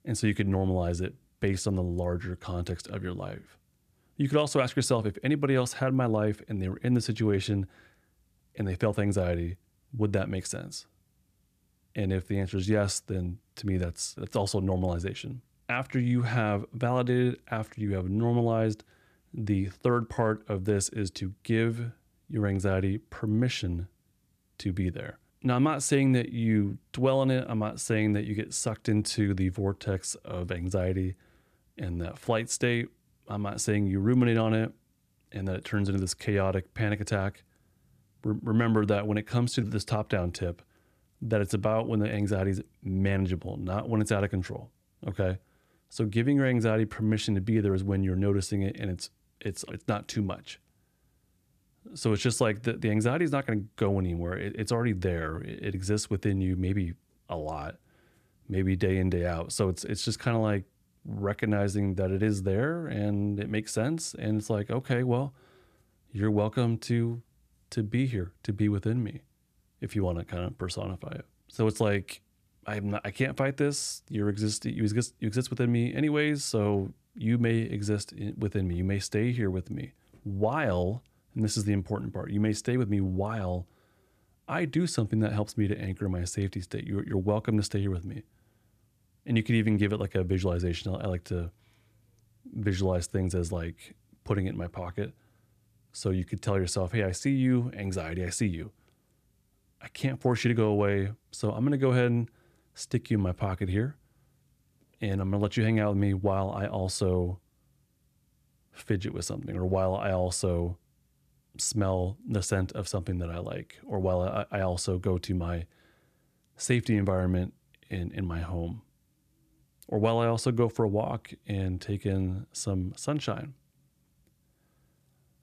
and so you could normalize it based on the larger context of your life you could also ask yourself if anybody else had my life and they were in the situation and they felt anxiety would that make sense and if the answer is yes then to me that's that's also normalization after you have validated after you have normalized the third part of this is to give your anxiety permission to be there. Now I'm not saying that you dwell on it. I'm not saying that you get sucked into the vortex of anxiety and that flight state. I'm not saying you ruminate on it and that it turns into this chaotic panic attack. Re- remember that when it comes to this top down tip, that it's about when the anxiety is manageable, not when it's out of control. Okay. So giving your anxiety permission to be there is when you're noticing it and it's it's it's not too much. So it's just like the the anxiety is not going to go anywhere. It, it's already there. It, it exists within you, maybe a lot, maybe day in day out. So it's it's just kind of like recognizing that it is there and it makes sense. And it's like okay, well, you're welcome to to be here, to be within me, if you want to kind of personify it. So it's like I I can't fight this. You're exist, you exist you exist within me anyways. So you may exist within me. You may stay here with me while. And this is the important part. You may stay with me while I do something that helps me to anchor my safety state. You're, you're welcome to stay here with me. And you could even give it like a visualization. I like to visualize things as like putting it in my pocket. So you could tell yourself, hey, I see you, anxiety, I see you. I can't force you to go away. So I'm going to go ahead and stick you in my pocket here. And I'm going to let you hang out with me while I also fidget with something or while I also. Smell the scent of something that I like, or while I also go to my safety environment in, in my home, or while I also go for a walk and take in some sunshine.